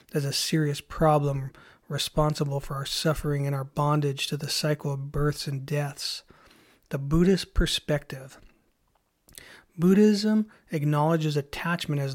as a serious problem responsible for our suffering and our bondage to the cycle of births and deaths. The Buddhist perspective. Buddhism acknowledges attachment as